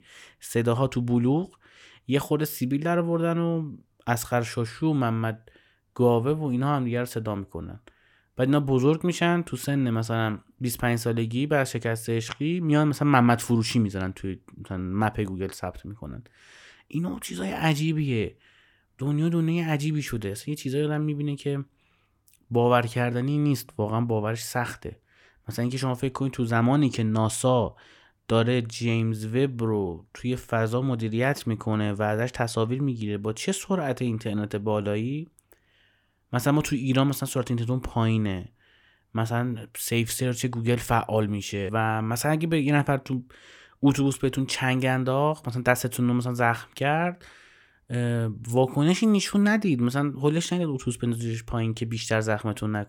صداها تو بلوغ یه خود سیبیل در و از خرشاشو محمد گاوه و اینا هم صدا میکنن بعد اینا بزرگ میشن تو سن مثلا 25 سالگی به شکست عشقی میاد مثلا محمد فروشی میذارن توی مپ گوگل ثبت میکنن اینا چیزای عجیبیه دنیا دنیای عجیبی شده اصلا یه چیزایی آدم میبینه که باور کردنی نیست واقعا باورش سخته مثلا اینکه شما فکر کنید تو زمانی که ناسا داره جیمز وب رو توی فضا مدیریت میکنه و ازش تصاویر میگیره با چه سرعت اینترنت بالایی مثلا ما تو ایران مثلا سرعت پایینه مثلا سیف سرچ گوگل فعال میشه و مثلا اگه به یه نفر تو اتوبوس بهتون چنگ انداخت مثلا دستتون رو مثلا زخم کرد واکنشی نشون ندید مثلا هولش نگید اتوبوس بندازیش پایین که بیشتر زخمتون